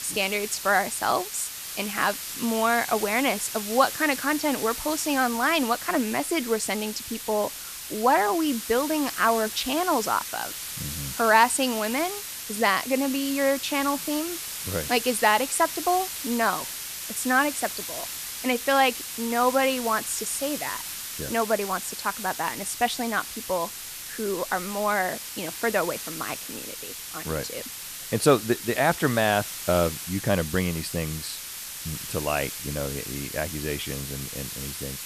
standards for ourselves and have more awareness of what kind of content we're posting online what kind of message we're sending to people what are we building our channels off of? Mm-hmm. Harassing women? Is that going to be your channel theme? Right. Like is that acceptable? No. It's not acceptable. And I feel like nobody wants to say that. Yeah. Nobody wants to talk about that and especially not people who are more, you know, further away from my community on right. YouTube. And so the the aftermath of you kind of bringing these things to light, you know, the, the accusations and, and and these things.